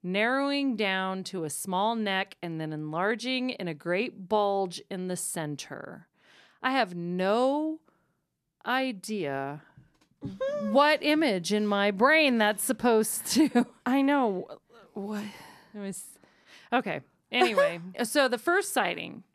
narrowing down to a small neck, and then enlarging in a great bulge in the center. I have no idea what image in my brain that's supposed to. I know. What? It was okay. Anyway, so the first sighting